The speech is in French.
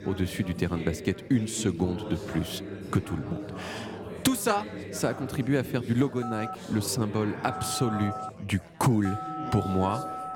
au-dessus du terrain de basket une seconde de plus que tout le monde. Tout ça, ça a contribué à faire du logo Nike le symbole absolu du cool pour moi